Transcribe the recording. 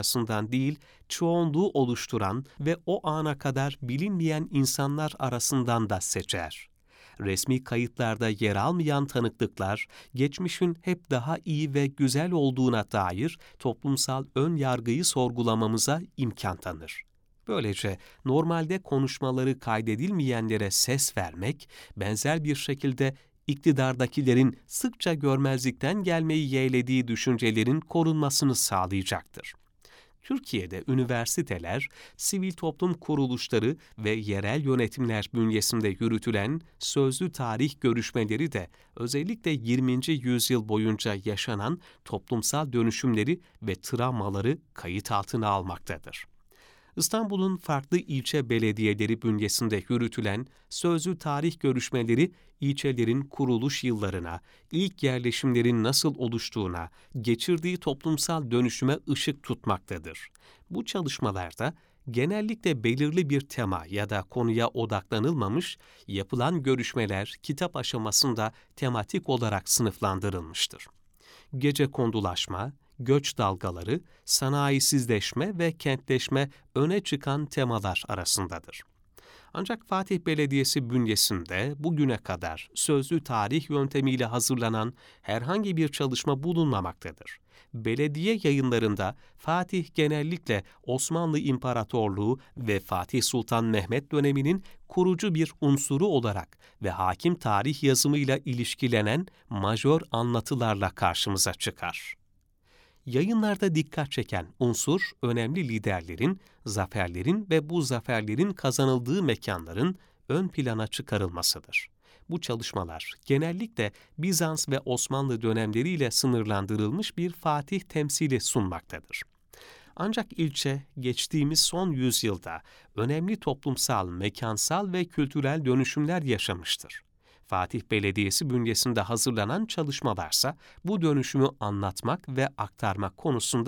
değil, çoğunluğu oluşturan ve o ana kadar bilinmeyen insanlar arasından da seçer. Resmi kayıtlarda yer almayan tanıklıklar, geçmişin hep daha iyi ve güzel olduğuna dair toplumsal ön yargıyı sorgulamamıza imkan tanır. Böylece normalde konuşmaları kaydedilmeyenlere ses vermek benzer bir şekilde iktidardakilerin sıkça görmezlikten gelmeyi yeğlediği düşüncelerin korunmasını sağlayacaktır. Türkiye'de üniversiteler, sivil toplum kuruluşları ve yerel yönetimler bünyesinde yürütülen sözlü tarih görüşmeleri de özellikle 20. yüzyıl boyunca yaşanan toplumsal dönüşümleri ve travmaları kayıt altına almaktadır. İstanbul'un farklı ilçe belediyeleri bünyesinde yürütülen sözlü tarih görüşmeleri ilçelerin kuruluş yıllarına, ilk yerleşimlerin nasıl oluştuğuna, geçirdiği toplumsal dönüşüme ışık tutmaktadır. Bu çalışmalarda genellikle belirli bir tema ya da konuya odaklanılmamış, yapılan görüşmeler kitap aşamasında tematik olarak sınıflandırılmıştır. Gece kondulaşma, Göç dalgaları, sanayisizleşme ve kentleşme öne çıkan temalar arasındadır. Ancak Fatih Belediyesi bünyesinde bugüne kadar sözlü tarih yöntemiyle hazırlanan herhangi bir çalışma bulunmamaktadır. Belediye yayınlarında Fatih genellikle Osmanlı İmparatorluğu ve Fatih Sultan Mehmet döneminin kurucu bir unsuru olarak ve hakim tarih yazımıyla ilişkilenen majör anlatılarla karşımıza çıkar. Yayınlarda dikkat çeken unsur önemli liderlerin, zaferlerin ve bu zaferlerin kazanıldığı mekanların ön plana çıkarılmasıdır. Bu çalışmalar genellikle Bizans ve Osmanlı dönemleriyle sınırlandırılmış bir fatih temsili sunmaktadır. Ancak ilçe geçtiğimiz son yüzyılda önemli toplumsal, mekansal ve kültürel dönüşümler yaşamıştır. Fatih Belediyesi bünyesinde hazırlanan çalışmalarsa bu dönüşümü anlatmak ve aktarmak